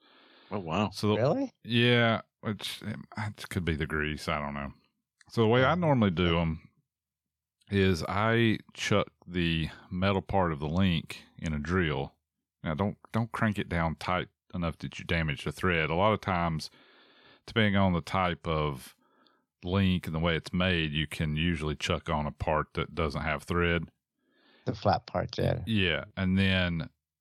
Oh wow! So the, really? Yeah. Which it, it could be the grease. I don't know. So the way um, I normally do yeah. them is I chuck the metal part of the link in a drill. Now don't don't crank it down tight enough that you damage the thread. A lot of times depending on the type of link and the way it's made you can usually chuck on a part that doesn't have thread the flat part yeah yeah and then